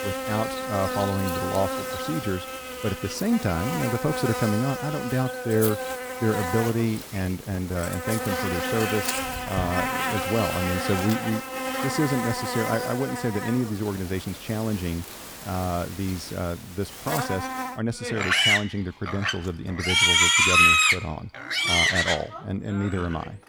without uh, following the lawful procedures. But at the same time, you know the folks that are coming on, I don't doubt their their ability and and uh, and thank them for their service uh, as well. I mean, so we we, this isn't necessarily. I, I wouldn't say that any of these organizations challenging uh, these uh, this process are necessarily challenging the credentials of the individuals that the governors put on uh, at all. And and neither am I.